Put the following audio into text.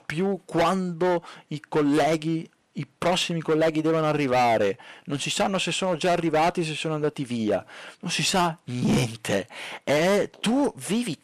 più quando i colleghi, i prossimi colleghi devono arrivare, non si sanno se sono già arrivati se sono andati via, non si sa niente. E tu vivi